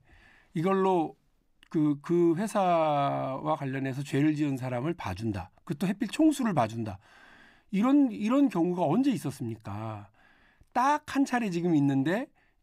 이걸로 그그 그 회사와 관련해서 죄를 지은 사람을 봐준다 그또 햇빛 총수를 봐준다 이런 이런 경우가 언제 있었습니까 딱한 차례 지금 있는데